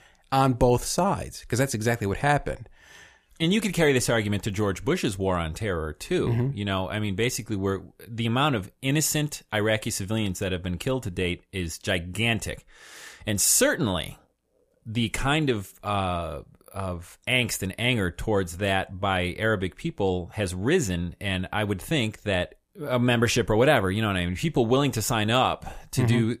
on both sides because that's exactly what happened. And you could carry this argument to George Bush's war on terror, too. Mm-hmm. You know, I mean, basically, we're, the amount of innocent Iraqi civilians that have been killed to date is gigantic. And certainly the kind of. Uh, of angst and anger towards that by arabic people has risen and i would think that a membership or whatever you know what i mean people willing to sign up to mm-hmm.